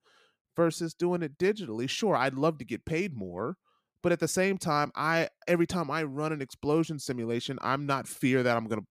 versus doing it digitally. Sure, I'd love to get paid more, but at the same time, I every time I run an explosion simulation, I'm not fear that I'm gonna